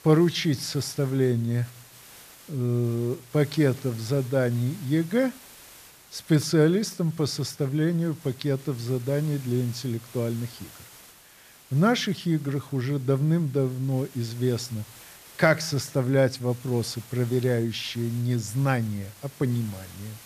поручить составление э, пакетов заданий ЕГЭ специалистам по составлению пакетов заданий для интеллектуальных игр. В наших играх уже давным-давно известно, как составлять вопросы, проверяющие не знание, а понимание,